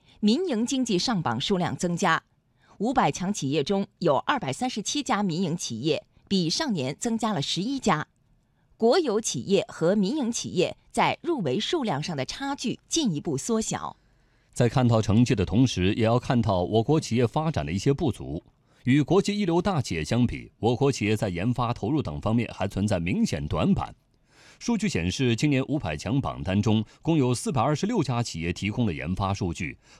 ，民营经济上榜数量增加，五百强企业中有二百三十七家民营企业，比上年增加了十一家。国有企业和民营企业在入围数量上的差距进一步缩小。在看到成绩的同时，也要看到我国企业发展的一些不足。与国际一流大企业相比，我国企业在研发投入等方面还存在明显短板。数据显示，今年五百强榜单中，共有四百二十六家企业提供了研发数据